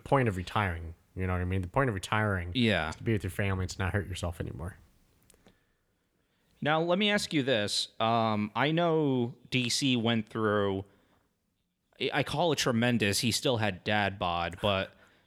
point of retiring. You know what I mean? The point of retiring yeah. is to be with your family and to not hurt yourself anymore. Now let me ask you this. Um, I know DC went through I call it tremendous, he still had dad bod, but